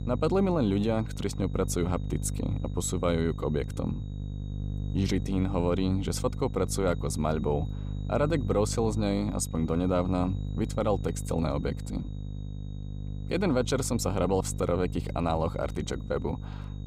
napadli mi len ľudia, ktorí s ňou pracujú hapticky a posúvajú ju k objektom. Jiří Tín hovorí, že s fotkou pracuje ako s maľbou a Radek Brosil z nej, aspoň donedávna, vytváral textilné objekty. Jeden večer som sa hrabal v starovekých análoch artičok webu